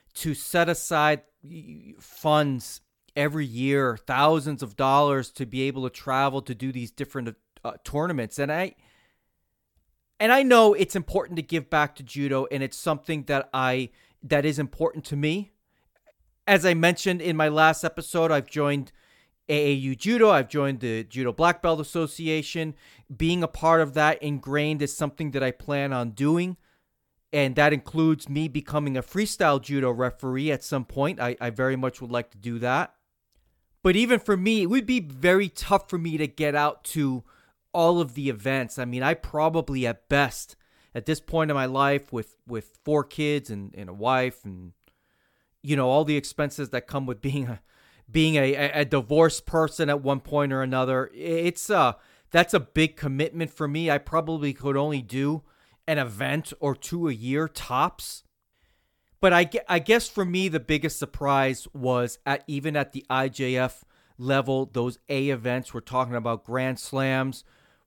to set aside funds every year, thousands of dollars to be able to travel, to do these different uh, tournaments. And I, and I know it's important to give back to judo, and it's something that I that is important to me. As I mentioned in my last episode, I've joined AAU Judo. I've joined the Judo Black Belt Association. Being a part of that ingrained is something that I plan on doing. And that includes me becoming a freestyle judo referee at some point. I, I very much would like to do that. But even for me, it would be very tough for me to get out to all of the events i mean i probably at best at this point in my life with, with four kids and, and a wife and you know all the expenses that come with being a being a, a divorced person at one point or another it's a, that's a big commitment for me i probably could only do an event or two a year tops but i, I guess for me the biggest surprise was at even at the ijf level those a events we're talking about grand slams